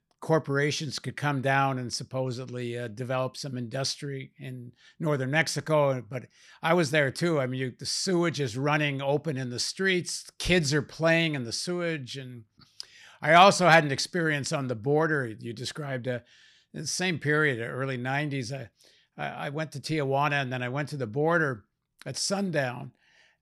corporations could come down and supposedly uh, develop some industry in northern Mexico. But I was there too. I mean, you, the sewage is running open in the streets. Kids are playing in the sewage and. I also had an experience on the border. You described uh, in the same period, early '90s. I, I went to Tijuana and then I went to the border at sundown,